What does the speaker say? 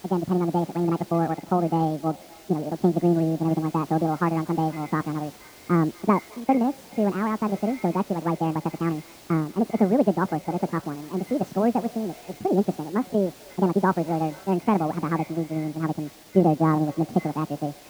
again, depending on the day, if it rained the night before or if it's a colder day, will you know it'll change the green reads and everything like that. So it'll be a little harder on some days and a little softer on others. Um, it's about thirty minutes to an hour outside of the city, so it's actually like right there in Westchester County. Um, and it's it's a really good golf course, but it's a tough one. And and to see the scores that we're seeing is is pretty interesting. It must be. Again, like these golfers, really, they're they're incredible about how they can read greens and how they can do their job. I mean, with meticulous accuracy.